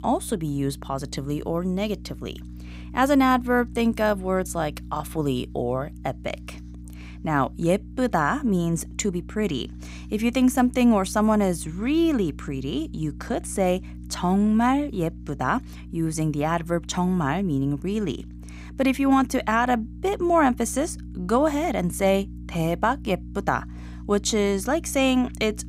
also be used positively or negatively. As an adverb, think of words like awfully or epic. Now, 예쁘다 means to be pretty. If you think something or someone is really pretty, you could say 정말 예쁘다, using the adverb 정말 meaning really. But if you want to add a bit more emphasis, go ahead and say 대박 예쁘다, which is like saying it's